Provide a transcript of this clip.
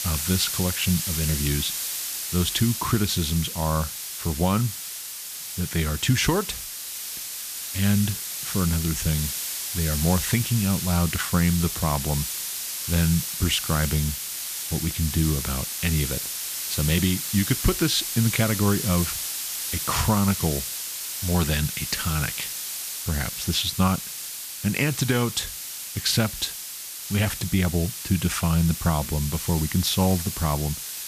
of this collection of interviews, those two criticisms are for one, that they are too short. And for another thing, they are more thinking out loud to frame the problem than prescribing what we can do about any of it. So maybe you could put this in the category of a chronicle more than a tonic, perhaps. This is not an antidote, except. We have to be able to define the problem before we can solve the problem.